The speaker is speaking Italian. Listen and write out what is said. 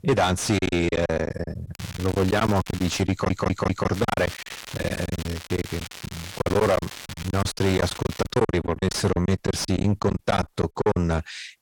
ed anzi eh, lo vogliamo che dici ricordare eh, che, che qualora i nostri ascoltatori volessero mettersi in contatto con